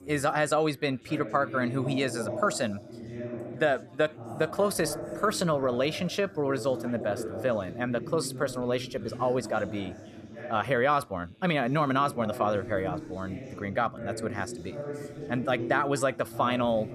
is has always been Peter Parker and who he is as a person. The the the closest personal relationship will result in the best villain, and the closest personal relationship has always got to be. Uh, harry osborne i mean uh, norman osborne the father of harry osborne the green goblin that's who it has to be and like mm. that was like the final